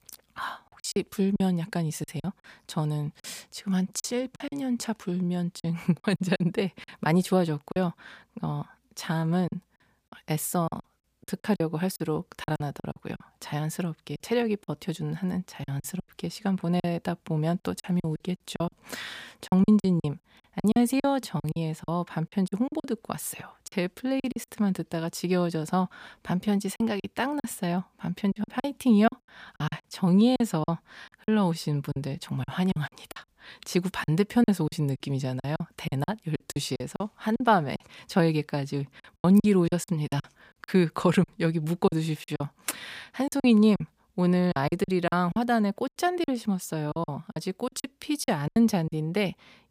아, 혹시 불면 약간 있으세요? 저는 지금 한 7, 8년 차 불면증 환자인데 많이 좋아졌고요. 어, 잠은 애써 득하려고 할수록 달아나더라고요 자연스럽게 체력이 버텨주는 하는 자연스럽게 시간 보내다 보면 또 잠이 오겠죠 정민지님 안녕하세요 정의에서 반편지 홍보 듣고 왔어요 제 플레이리스트만 듣다가 지겨워져서 반편지 생각이 딱 났어요 반편지 화이팅이요아 정의에서 흘러오신 분들 정말 환영합니다 지구 반대편에서 오신 느낌이잖아요. 대낮 12시에서 한밤에 저에게까지 먼길 오셨습니다. 그 걸음, 여기 묶어두십시오. 한송이님, 오늘 아이들이랑 화단에 꽃잔디를 심었어요. 아직 꽃이 피지 않은 잔디인데,